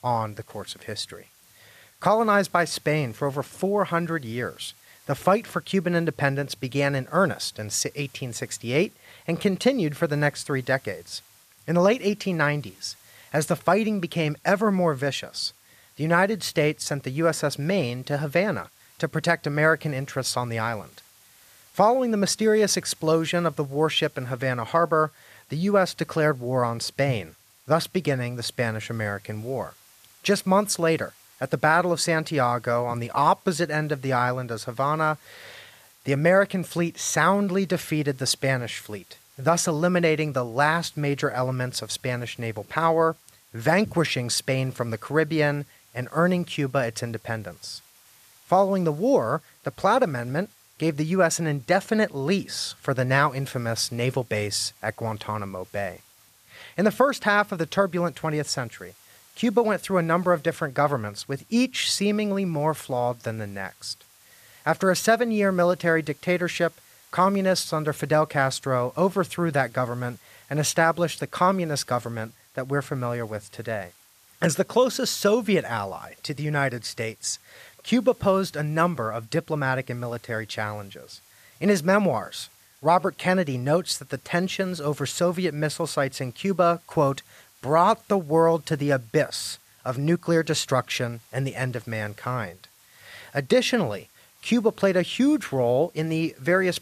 on the course of history. Colonized by Spain for over 400 years, the fight for Cuban independence began in earnest in 1868 and continued for the next three decades. In the late 1890s, as the fighting became ever more vicious, the United States sent the USS Maine to Havana to protect American interests on the island. Following the mysterious explosion of the warship in Havana Harbor, the U.S. declared war on Spain, thus beginning the Spanish American War. Just months later, at the Battle of Santiago, on the opposite end of the island as Havana, the American fleet soundly defeated the Spanish fleet, thus eliminating the last major elements of Spanish naval power, vanquishing Spain from the Caribbean, and earning Cuba its independence. Following the war, the Platt Amendment gave the U.S. an indefinite lease for the now infamous naval base at Guantanamo Bay. In the first half of the turbulent 20th century, Cuba went through a number of different governments, with each seemingly more flawed than the next. After a seven year military dictatorship, communists under Fidel Castro overthrew that government and established the communist government that we're familiar with today. As the closest Soviet ally to the United States, Cuba posed a number of diplomatic and military challenges. In his memoirs, Robert Kennedy notes that the tensions over Soviet missile sites in Cuba, quote, Brought the world to the abyss of nuclear destruction and the end of mankind. Additionally, Cuba played a huge role in the various